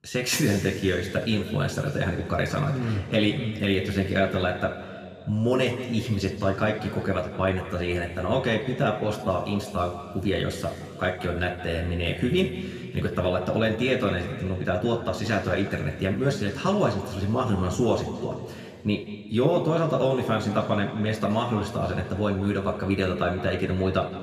seksityöntekijöistä tekijöistä, influenssereita, ihan niin kuin Kari sanoit. Mm. Eli, eli että jos senkin ajatella, että monet ihmiset tai kaikki kokevat painetta siihen, että no okei, pitää postaa Instaan kuvia, jossa kaikki on nättejä ja menee hyvin. Ja niin kuin tavallaan, että olen tietoinen siitä, että minun pitää tuottaa sisältöä internettiin ja myös sille, että haluaisin, että se olisi mahdollisimman suosittua, niin Joo, toisaalta OnlyFansin tapainen meistä mahdollistaa sen, että voin myydä vaikka videota tai mitä ikinä muita